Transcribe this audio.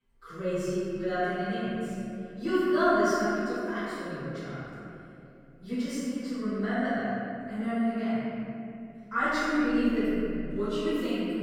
crazy, without any limits. You've done this hundreds of times when you were a child. You just need to remember that and learn it again. I truly believe that what you think